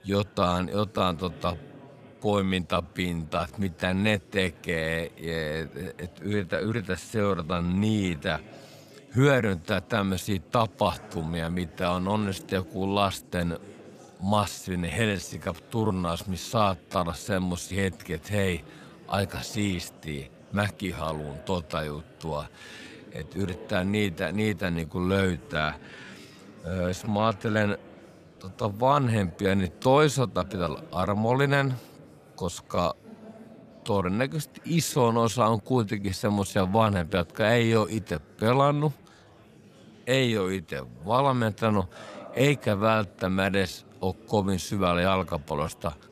jotain, poimintapintaa, tota mitä ne tekee, että et, et yritä, seurata niitä, hyödyntää tämmöisiä tapahtumia, mitä on onnistu joku lasten massiivinen Helsingin turnaus missä saattaa olla semmoisia hetkiä, että hei, aika siistiä, mäkin haluan tota juttua, että yrittää niitä, niitä niin löytää. Jos mä ajattelen, Tuota vanhempia, niin toisaalta pitää olla armollinen, koska todennäköisesti iso osa on kuitenkin semmoisia vanhempia, jotka ei ole itse pelannut, ei ole itse valmentanut, eikä välttämättä edes ole kovin syvällä jalkapallosta